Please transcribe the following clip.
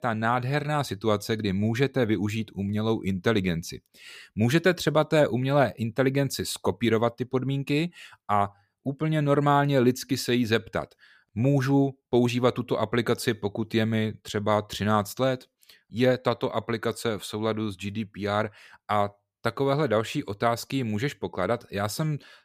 nádherná situace, kdy můžete využít umělou inteligenci. Můžete třeba té umělé inteligenci skopírovat ty podmínky a úplně normálně lidsky se jí zeptat. Můžu používat tuto aplikaci, pokud je mi třeba 13 let? Je tato aplikace v souladu s GDPR a Takovéhle další otázky můžeš pokládat. Já jsem